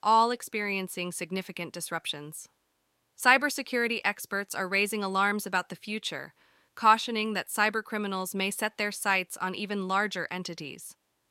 All experiencing significant disruptions. Cybersecurity experts are raising alarms about the future, cautioning that cybercriminals may set their sights on even larger entities.